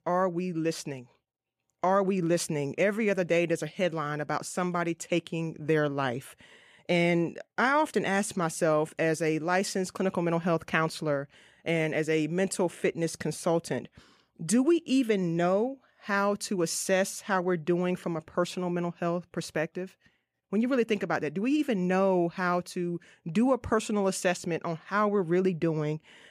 are we listening? Are we listening? Every other day, there's a headline about somebody taking their life. And I often ask myself, as a licensed clinical mental health counselor and as a mental fitness consultant, do we even know how to assess how we're doing from a personal mental health perspective? When you really think about that, do we even know how to do a personal assessment on how we're really doing,